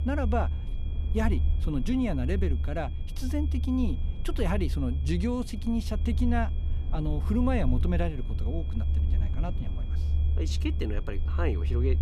ならばやはりそのジュニアなレベルから必然的にちょっとやはりその事業責任者的なあの振る舞いは求められることが多くなってるんじゃないかなという,ふうに思います、まあ、意思決定のやっぱり範囲を広げ